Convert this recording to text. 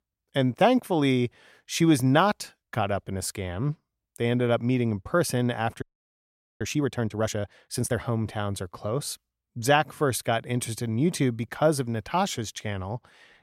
And thankfully, she was not caught up in a scam. They ended up meeting in person after she returned to Russia, since their hometowns are close. Zach first got interested in YouTube because of Natasha's channel,